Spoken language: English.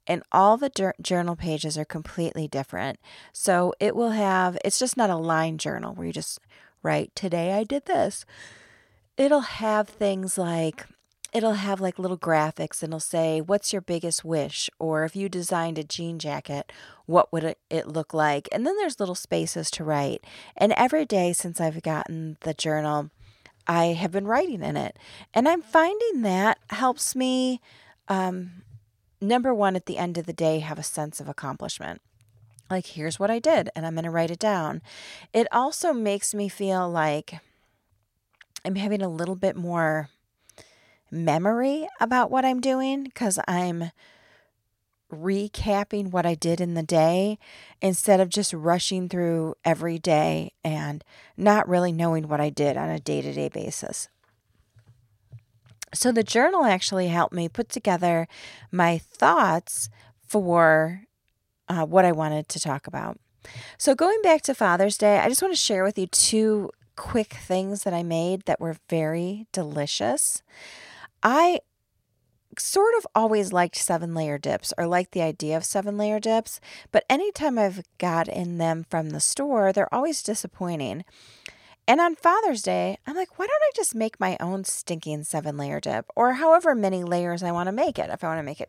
And all the journal pages are completely different. So it will have, it's just not a line journal where you just write, Today I did this. It'll have things like, it'll have like little graphics and it'll say, What's your biggest wish? or if you designed a jean jacket. What would it look like? And then there's little spaces to write. And every day since I've gotten the journal, I have been writing in it. And I'm finding that helps me, um, number one, at the end of the day, have a sense of accomplishment. Like, here's what I did, and I'm going to write it down. It also makes me feel like I'm having a little bit more memory about what I'm doing because I'm. Recapping what I did in the day instead of just rushing through every day and not really knowing what I did on a day to day basis. So, the journal actually helped me put together my thoughts for uh, what I wanted to talk about. So, going back to Father's Day, I just want to share with you two quick things that I made that were very delicious. I Sort of always liked seven layer dips or liked the idea of seven layer dips, but anytime I've gotten them from the store, they're always disappointing. And on Father's Day, I'm like, why don't I just make my own stinking seven layer dip or however many layers I want to make it? If I want to make